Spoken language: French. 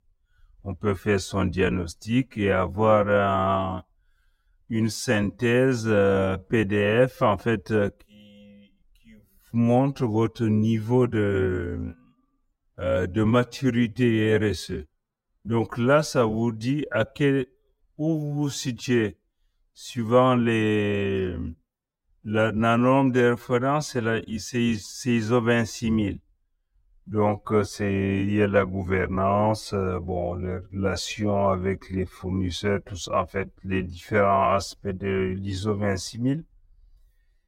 On peut faire son diagnostic et avoir un, une synthèse euh, PDF en fait euh, qui montre votre niveau de euh, de maturité RSE. Donc là, ça vous dit à quel, où vous vous situez suivant les la, la norme de référence. c'est, la, c'est ISO 26000. Donc, c'est il y a la gouvernance, bon, les relations avec les fournisseurs, En fait, les différents aspects de l'ISO 26000.